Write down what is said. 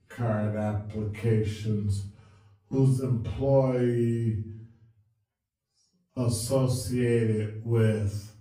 card applications whose employee associated with